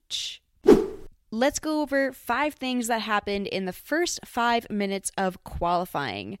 Let's go over five things that happened in the first 5 minutes of qualifying.